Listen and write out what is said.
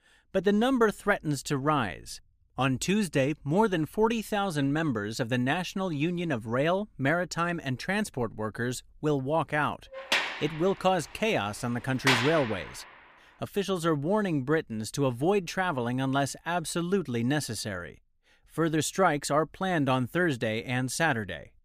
But the number threatens to rise. On Tuesday, more than 40,000 members of the National Union of Rail, Maritime and Transport Workers will walk out. It will cause chaos on the country's railways. Officials are warning Britons to avoid traveling unless absolutely necessary. Further strikes are planned on Thursday and Saturday.